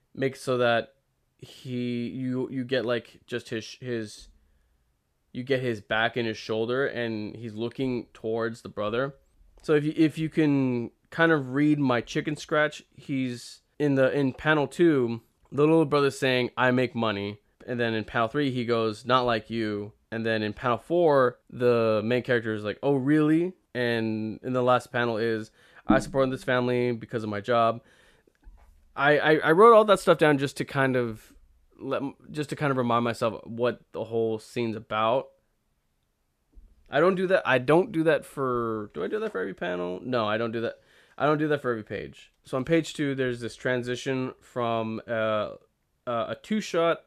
make so that he you you get like just his his you get his back and his shoulder and he's looking towards the brother so if you if you can kind of read my chicken scratch he's in the in panel 2 the little brother saying i make money and then in panel three he goes not like you and then in panel four the main character is like oh really and in the last panel is i support this family because of my job I, I I wrote all that stuff down just to kind of let just to kind of remind myself what the whole scene's about i don't do that i don't do that for do i do that for every panel no i don't do that i don't do that for every page so on page two there's this transition from uh, uh, a two shot